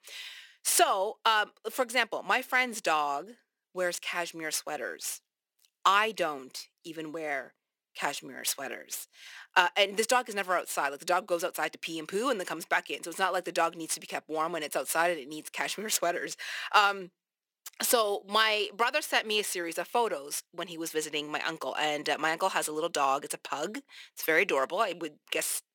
so um, for example, my friend's dog wears cashmere sweaters. I don't even wear cashmere sweaters, uh, and this dog is never outside like the dog goes outside to pee and poo and then comes back in. so it's not like the dog needs to be kept warm when it's outside and it needs cashmere sweaters um so my brother sent me a series of photos when he was visiting my uncle and uh, my uncle has a little dog it's a pug it's very adorable i would guess